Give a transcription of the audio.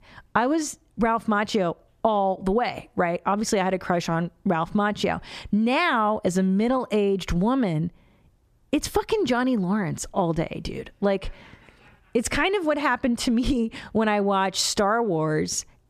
I was Ralph Macchio all the way, right? Obviously, I had a crush on Ralph Macchio. Now, as a middle-aged woman, it's fucking Johnny Lawrence all day, dude. Like, it's kind of what happened to me when I watched Star Wars,